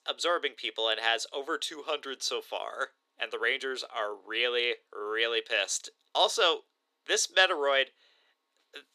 absorbing people and has over 200 so far and the rangers are really really pissed also this meteoroid